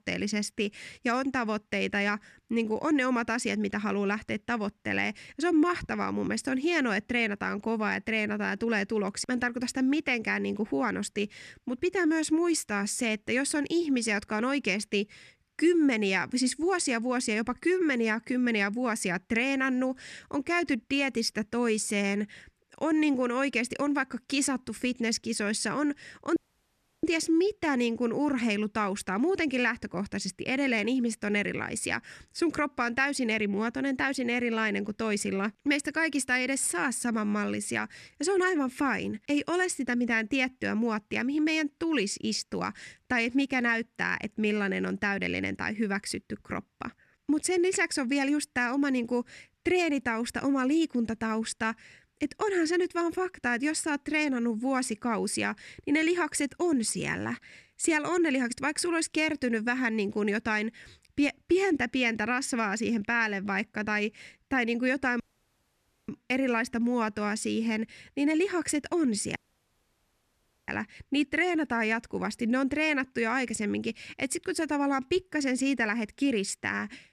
Ja on tavoitteita ja niin on ne omat asiat, mitä haluaa lähteä tavoittelemaan. Ja se on mahtavaa mun mielestä. On hienoa, että treenataan kovaa ja treenataan ja tulee tuloksia. Mä en tarkoita sitä mitenkään niin huonosti, mutta pitää myös muistaa se, että jos on ihmisiä, jotka on oikeasti kymmeniä, siis vuosia vuosia, jopa kymmeniä kymmeniä vuosia treenannut, on käyty tietistä toiseen, on niin kuin oikeasti, on vaikka kisattu fitnesskisoissa, on on ties mitä niin kuin urheilutaustaa, muutenkin lähtökohtaisesti edelleen ihmiset on erilaisia. Sun kroppa on täysin erimuotoinen, täysin erilainen kuin toisilla. Meistä kaikista ei edes saa samanmallisia ja se on aivan fine. Ei ole sitä mitään tiettyä muottia, mihin meidän tulisi istua tai et mikä näyttää, että millainen on täydellinen tai hyväksytty kroppa. Mutta sen lisäksi on vielä just tämä oma niin treenitausta, oma liikuntatausta. Et onhan se nyt vaan fakta, että jos sä oot treenannut vuosikausia, niin ne lihakset on siellä. Siellä on ne lihakset, vaikka sulla olisi kertynyt vähän niin kuin jotain pientä pientä rasvaa siihen päälle vaikka, tai tai niin kuin jotain erilaista muotoa siihen, niin ne lihakset on siellä. Niitä treenataan jatkuvasti, ne on treenattu jo aikaisemminkin. Että sitten kun sä tavallaan pikkasen siitä lähdet kiristää,